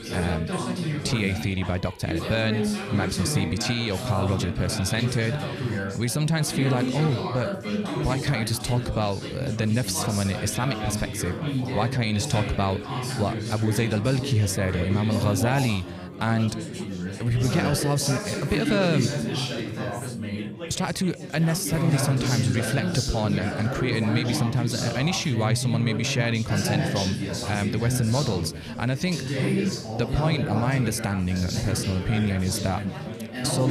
um, TA theory by Dr. Alan Byrne, it might be some CBT or Carl Roger, the person centered. We sometimes feel like, oh, but why can't you just talk about the nafs from an Islamic perspective? Why can't you just talk about what Abu Zayd al-Balki has said or Imam al-Ghazali? And we would get ourselves in a bit of a... Start to unnecessarily sometimes reflect upon and and create, and maybe sometimes an issue why someone may be sharing content from um, the Western models. And I think the point of my understanding and personal opinion is that so